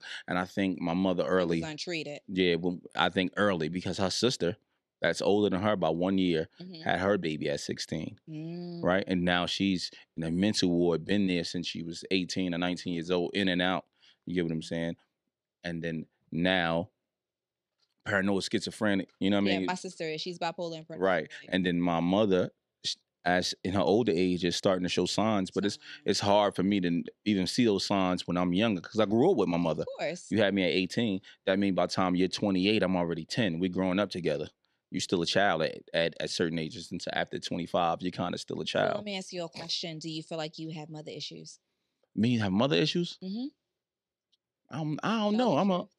And I think my mother early was untreated, yeah. Well, I think early because her sister, that's older than her by one year, mm-hmm. had her baby at sixteen, mm-hmm. right? And now she's in a mental ward, been there since she was eighteen or nineteen years old, in and out. You get what I'm saying? And then now. Paranoid schizophrenic, you know what yeah, I mean? Yeah, my sister is. She's bipolar and Right. And then my mother, as in her older age, is starting to show signs. But so, it's it's hard for me to even see those signs when I'm younger, because I grew up with my mother. Of course. You had me at 18. That means by the time you're 28, I'm already 10. We're growing up together. You're still a child at at, at certain ages. And so after 25, you're kind of still a child. Well, let me ask you a question. Do you feel like you have mother issues? Mean have mother issues? Mm-hmm. I don't know i'm